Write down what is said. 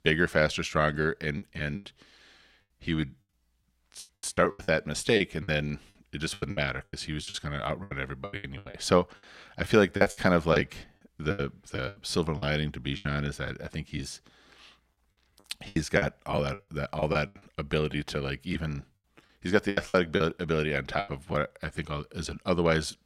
bigger, faster, stronger, and and he would st- start with that mistake, and then it just wouldn't matter because he was just going to outrun everybody anyway. So, I feel like that's kind of like the the silver lining to Bijan is that I think he's he's got all that that all that ability to like even he's got the athletic ability on top of what I think is an otherwise